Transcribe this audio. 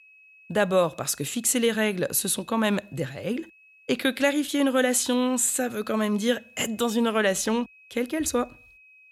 D'abord parce que fixer les règles, ce sont quand même des règles, et que clarifier une relation, ça veut quand même dire être dans une relation, quelle qu'elle soit.